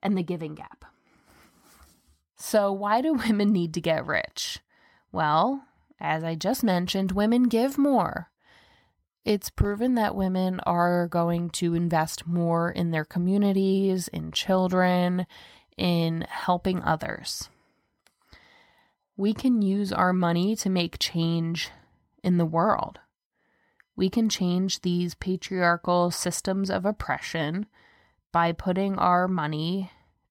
and the giving gap. So why do women need to get rich? Well, as I just mentioned, women give more. It's proven that women are going to invest more in their communities, in children, in helping others. We can use our money to make change in the world. We can change these patriarchal systems of oppression by putting our money